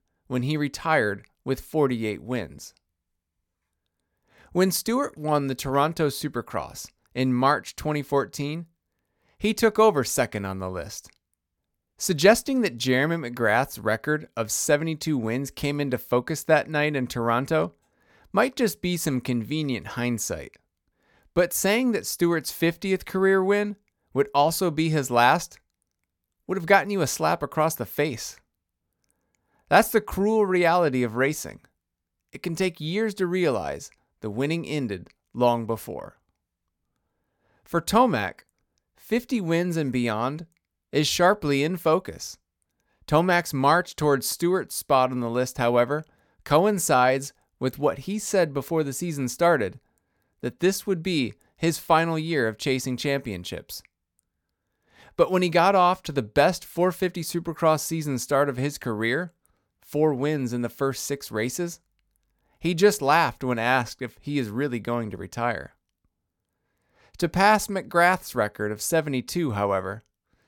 when he retired with 48 wins. When Stewart won the Toronto Supercross in March 2014, he took over second on the list. Suggesting that Jeremy McGrath's record of 72 wins came into focus that night in Toronto might just be some convenient hindsight. But saying that Stewart's 50th career win would also be his last would have gotten you a slap across the face. That's the cruel reality of racing. It can take years to realize. The winning ended long before. For Tomac, 50 wins and beyond is sharply in focus. Tomac's march towards Stewart's spot on the list, however, coincides with what he said before the season started that this would be his final year of chasing championships. But when he got off to the best 450 Supercross season start of his career, four wins in the first six races. He just laughed when asked if he is really going to retire. To pass McGrath's record of 72, however,